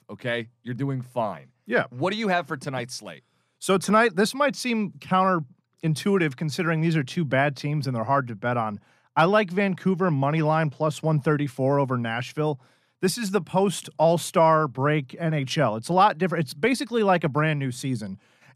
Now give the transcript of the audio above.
Okay, you're doing fine. Yeah. What do you have for tonight's slate? So tonight, this might seem counterintuitive, considering these are two bad teams and they're hard to bet on. I like Vancouver money line plus one thirty four over Nashville. This is the post All Star break NHL. It's a lot different. It's basically like a brand new season,